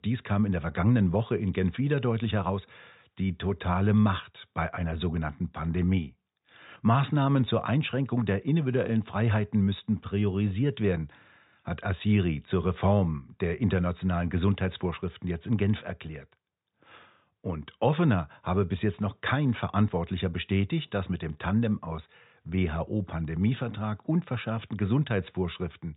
dies kam in der vergangenen Woche in Genf wieder deutlich heraus, die totale Macht bei einer sogenannten Pandemie. Maßnahmen zur Einschränkung der individuellen Freiheiten müssten priorisiert werden, hat Assiri zur Reform der internationalen Gesundheitsvorschriften jetzt in Genf erklärt. Und offener habe bis jetzt noch kein Verantwortlicher bestätigt, dass mit dem Tandem aus WHO Pandemievertrag und verschärften Gesundheitsvorschriften